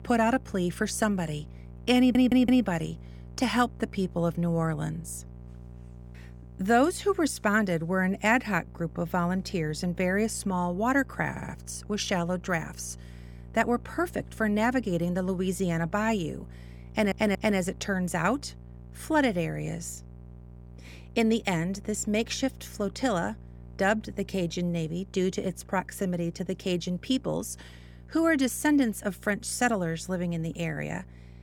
put out a plea for somebody, anybody, to help the people of New Orleans. Those who responded were an ad hoc group of volunteers in various small watercrafts with shallow drafts that were perfect for navigating the Louisiana bayou and as it turns out, flooded areas in the end this makeshift flotilla dubbed the cajun navy due to its proximity to the cajun peoples who are descendants of french settlers living in the area